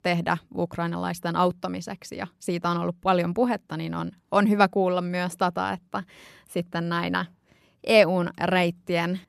tehdä ukrainalaisten auttamiseksi. Ja siitä on ollut paljon puhetta, niin on, on hyvä kuulla myös tätä, että sitten näinä EU-reittien